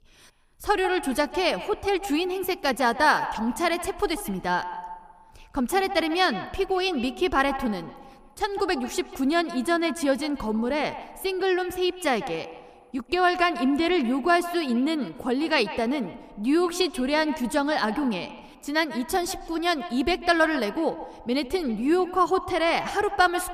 서류를 조작해 호텔 주인 행세까지 하다 경찰에 체포됐습니다. 검찰에 따르면 피고인 미키 바레토는 1969년 이전에 지어진 건물의 싱글룸 세입자에게 6개월간 임대를 요구할 수 있는 권리가 있다는 뉴욕시 조례안 규정을 악용해 지난 2019년 200달러를 내고 맨해튼 뉴욕화 호텔에 하룻밤을